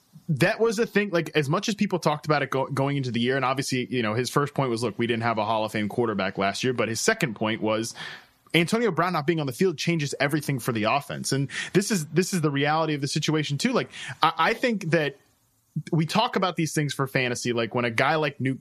that was a thing. Like as much as people talked about it go- going into the year, and obviously, you know, his first point was, "Look, we didn't have a Hall of Fame quarterback last year." But his second point was, "Antonio Brown not being on the field changes everything for the offense." And this is this is the reality of the situation too. Like I, I think that we talk about these things for fantasy like when a guy like